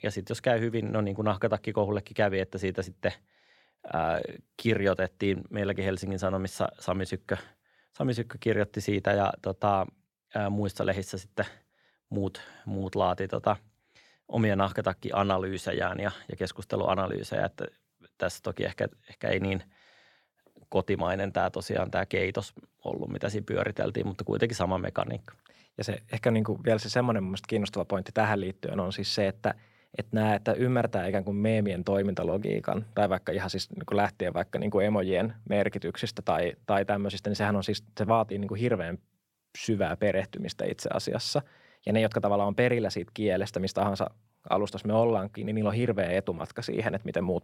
Ja sitten jos käy hyvin, no niin kuin kohullekin kävi, että siitä sitten ää, kirjoitettiin, meilläkin Helsingin Sanomissa samisykkö... Sami kirjoitti siitä ja tota, ää, muissa lehissä sitten muut, muut laati tota, omia nahkatakki-analyysejään ja, ja, keskusteluanalyysejä. Että tässä toki ehkä, ehkä ei niin kotimainen tämä tosiaan tämä keitos ollut, mitä siinä pyöriteltiin, mutta kuitenkin sama mekaniikka. Ja se ehkä niin kuin, vielä se semmoinen kiinnostava pointti tähän liittyen on siis se, että että näe, ymmärtää ikään kuin meemien toimintalogiikan tai vaikka ihan siis niin kuin lähtien vaikka niin kuin emojien merkityksistä tai, tai tämmöisistä, niin sehän on siis, se vaatii niin kuin hirveän syvää perehtymistä itse asiassa. Ja ne, jotka tavallaan on perillä siitä kielestä, mistä tahansa alustassa me ollaankin, niin niillä on hirveä etumatka siihen, että miten muut